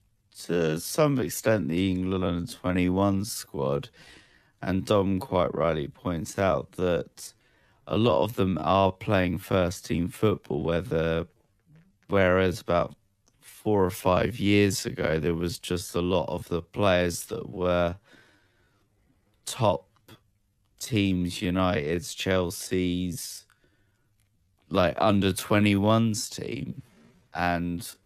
to some extent the England Under 21 squad, and Dom quite rightly points out that a lot of them are playing first team football. Whether, whereas about four or five years ago there was just a lot of the players that were top. Teams United's Chelsea's like under 21s team and